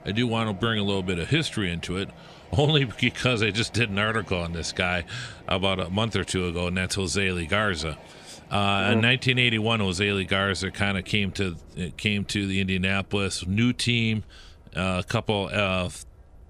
I do want to bring a little bit of history into it, only because I just did an article on this guy about a month or two ago. and That's Josey Garza uh, yeah. in 1981. Josey Garza kind of came to it came to the Indianapolis new team. Uh, a couple of uh,